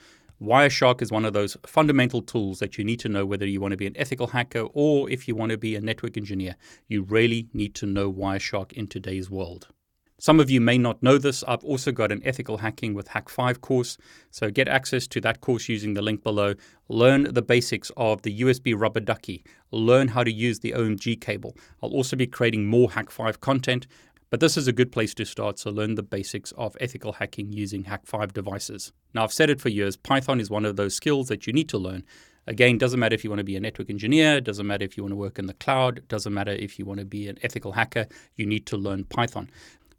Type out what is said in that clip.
wireshark is one of those fundamental tools that you need to know whether you want to be an ethical hacker or if you want to be a network engineer you really need to know wireshark in today's world some of you may not know this. I've also got an ethical hacking with Hack 5 course. So get access to that course using the link below. Learn the basics of the USB rubber ducky. Learn how to use the OMG cable. I'll also be creating more Hack 5 content, but this is a good place to start. So learn the basics of ethical hacking using Hack 5 devices. Now, I've said it for years Python is one of those skills that you need to learn. Again, doesn't matter if you want to be a network engineer, doesn't matter if you want to work in the cloud, doesn't matter if you want to be an ethical hacker, you need to learn Python.